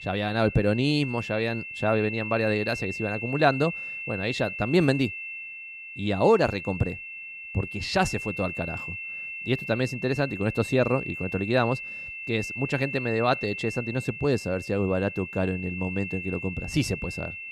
ya había ganado el peronismo, ya habían, ya venían varias desgracias que se iban acumulando. Bueno, ahí ya también vendí. Y ahora recompré. Porque ya se fue todo al carajo. Y esto también es interesante, y con esto cierro, y con esto liquidamos, que es mucha gente me debate, che, Santi, no se puede saber si algo es barato o caro en el momento en que lo compras. Sí se puede saber.